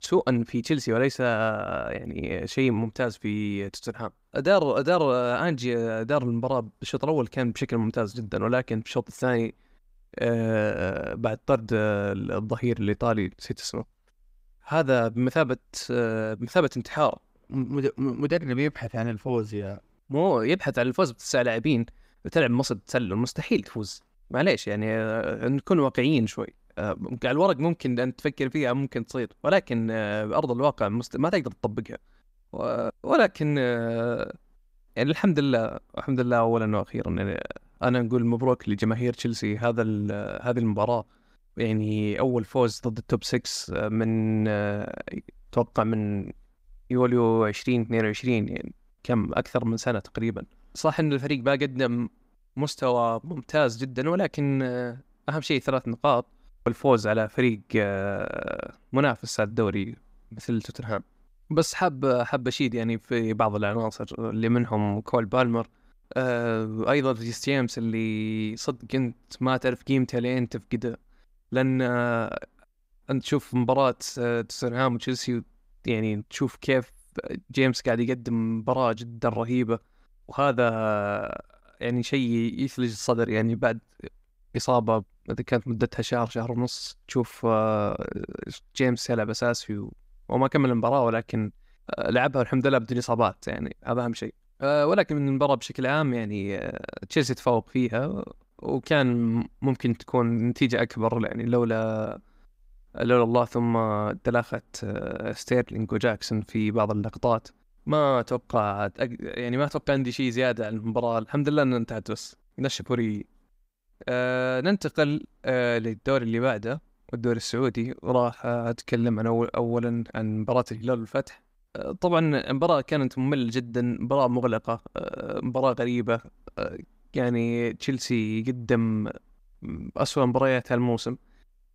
سوءا في تشيلسي وليس يعني شيء ممتاز في توتنهام. ادار ادار انجي ادار المباراه بالشوط الاول كان بشكل ممتاز جدا ولكن بالشوط الثاني بعد طرد الظهير الايطالي نسيت هذا بمثابة بمثابة انتحار مدرب يبحث عن الفوز يا يعني. مو يبحث عن الفوز بتسع لاعبين بتلعب مصد تسلل مستحيل تفوز معليش يعني نكون واقعيين شوي على الورق ممكن ان تفكر فيها ممكن تصير ولكن بارض الواقع مست... ما تقدر تطبقها ولكن يعني الحمد لله الحمد لله اولا واخيرا انا نقول مبروك لجماهير تشيلسي هذا هذه المباراه يعني اول فوز ضد التوب 6 من أتوقع من يوليو 2022 يعني كم اكثر من سنه تقريبا صح ان الفريق ما قدم مستوى ممتاز جدا ولكن اهم شيء ثلاث نقاط والفوز على فريق منافس على الدوري مثل توتنهام بس حاب حاب اشيد يعني في بعض العناصر اللي منهم كول بالمر ايضا جيست جيمس اللي صدق كنت ما تعرف قيمته لين تفقده لان انت تشوف مباراه توتنهام وتشيلسي يعني تشوف كيف جيمس قاعد يقدم مباراه جدا رهيبه وهذا يعني شيء يثلج الصدر يعني بعد اصابه اذا كانت مدتها شهر شهر ونص تشوف جيمس يلعب اساسي وما كمل المباراه ولكن لعبها الحمد لله بدون اصابات يعني هذا اهم شيء ولكن المباراه بشكل عام يعني تشيلسي تفوق فيها وكان ممكن تكون نتيجة أكبر يعني لولا لولا الله ثم تلاخت ستيرلينج وجاكسون في بعض اللقطات ما توقع تبقى... يعني ما أتوقع عندي شيء زيادة عن المباراة الحمد لله إنها انتهت بس نشبوري آه ننتقل آه للدوري اللي بعده والدوري السعودي وراح أتكلم عن أول... أولا عن مباراة الهلال والفتح آه طبعا المباراة كانت ممل جدا مباراة مغلقة آه مباراة غريبة آه يعني تشيلسي قدم أسوأ مباريات هالموسم